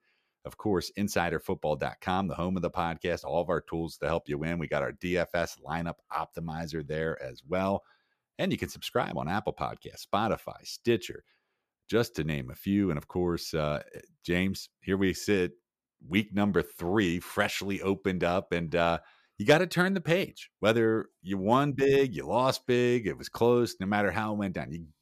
Of course, InsiderFootball.com, the home of the podcast, all of our tools to help you win. We got our DFS lineup optimizer there as well. And you can subscribe on Apple Podcasts, Spotify, Stitcher, just to name a few. And of course, uh, James, here we sit, week number three, freshly opened up. And uh, you got to turn the page. Whether you won big, you lost big, it was close, no matter how it went down. You